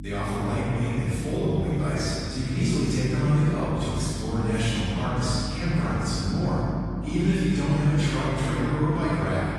They offer lightweight and foldable e-bikes so you can easily take them on the go to explore national parks, campgrounds, and more. Even if you don't have a truck, trailer, or bike rack,